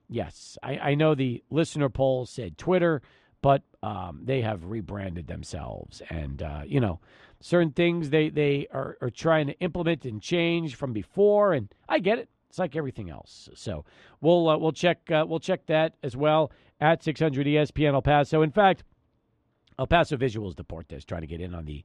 yes, I, I know the listener poll said Twitter, but um, they have rebranded themselves, and uh, you know. Certain things they, they are, are trying to implement and change from before and I get it it's like everything else so we'll uh, we'll check uh, we'll check that as well at 600 ESPN El Paso in fact El Paso visuals Deportes is trying to get in on the